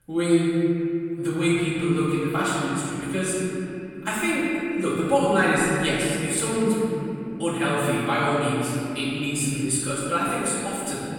with the way people look in the fashion industry, because i think look the bottom line is yes if someone's unhealthy by all means it needs to be discussed but i think often